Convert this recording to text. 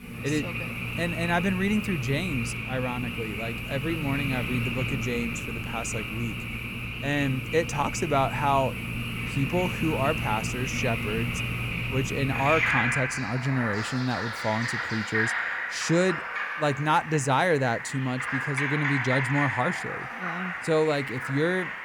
so is, good. And and I've been reading through James, ironically, like every morning I read the book of James for the past like week, and it talks about how people who are pastors, shepherds, which in our context, in our generation, that would fall into preachers, should Like not desire that too much because they're gonna be judged more harshly. Yeah. So like if you're